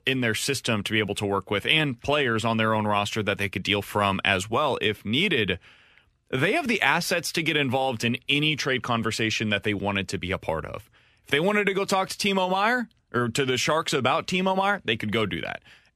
in their system to be able to work with and players on their own roster that they could deal from as well if needed. they have the assets to get involved in any trade conversation that they wanted to be a part of. if they wanted to go talk to team O'Mear or to the sharks about team omar, they could go do that.